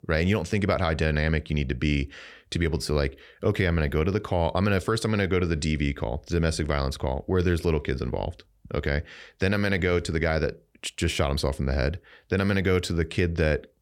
right? And you don't think about how dynamic you need to be to be able to like, okay, I'm gonna go to the call. I'm gonna first. I'm gonna go to the DV call, domestic violence call, where there's little kids involved. Okay, then I'm gonna go to the guy that just shot himself in the head. Then I'm gonna go to the kid that